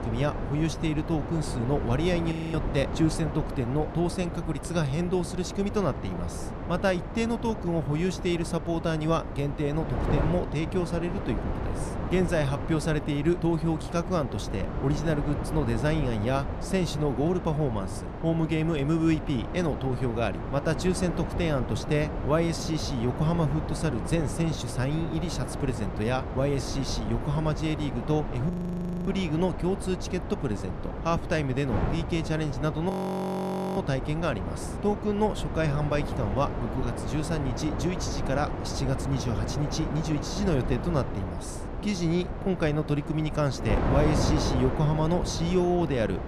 組みや保有しているトークン数の割合によって抽選特典の当選確率が変動する仕組みとなっていますまた一定のトークンを保有しているサポーターには限定の特典も提供されるということです現在発表されている投票企画案としてオリジナルグッズのデザイン案や選手のゴールパフォーマンス、ホームゲーム MVP への投票があり、また抽選得点案として、YSCC 横浜フットサル全選手サイン入りシャツプレゼントや、YSCC 横浜 J リーグと F リーグの共通チケットプレゼント、ハーフタイムでの PK チャレンジなどの体験があります。トークンの初回販売期間は、6月13日11時から7月28日21時の予定となっています。記事に今回の取り組みに関して YSCC 横浜の COO である